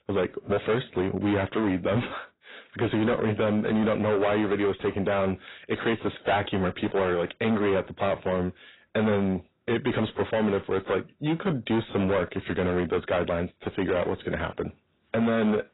I was like well firstly we have to read them because if you don't read them and you don't know why your video was taken down it creates this vacuum where people are like angry at the platform and then it becomes performative where it's like, you could do some work if you're going to read those guidelines to figure out what's going to happen. And then